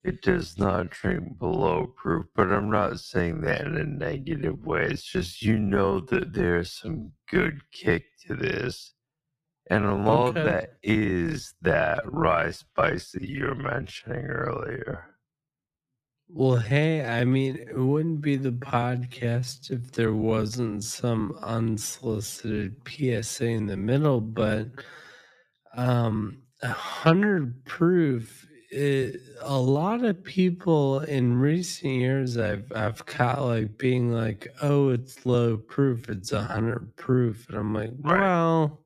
it does not drink below proof but i'm not saying that in a negative way it's just you know that there's some good kick to this and a lot okay. of that is that rye spice that you were mentioning earlier well hey i mean it wouldn't be the podcast if there wasn't some unsolicited psa in the middle but um, hundred proof. It, a lot of people in recent years, I've I've caught like being like, oh, it's low proof. It's hundred proof, and I'm like, right. well,